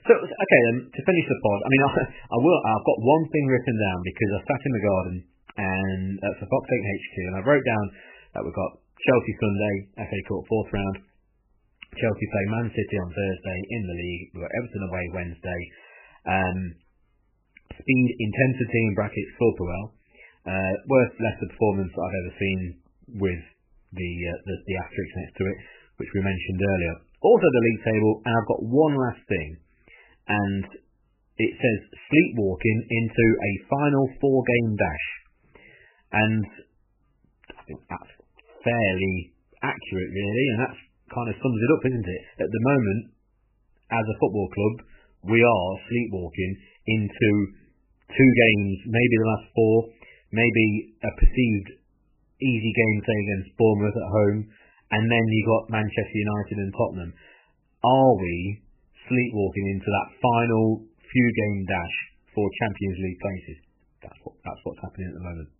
so okay then to finish the pod i mean I, I will i've got one thing written down because i sat in the garden and uh, for fox 8hq and i wrote down that we've got chelsea sunday fa court fourth round chelsea play man city on thursday in the league we've got everton away wednesday um, speed intensity in brackets claude Puel. Uh worst leicester performance i've ever seen with the, uh, the, the asterisk next to it which we mentioned earlier also the league table and i've got one last thing and it says sleepwalking into a final four game dash and i think that's fairly accurate really and that's kind of sums it up isn't it at the moment as a football club we are sleepwalking into two games maybe the last four maybe a perceived easy game say against bournemouth at home and then you have got Manchester United and Tottenham. Are we sleepwalking into that final few game dash for Champions League places? That's what, that's what's happening at the moment.